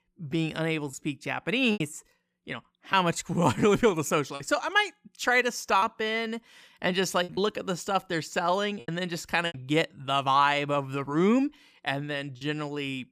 being unable to speak Japanese you know, how much cool I really feel to socialize. So I might try to stop in and just like look at the stuff they're selling and then just kind of get the vibe of the room and then generally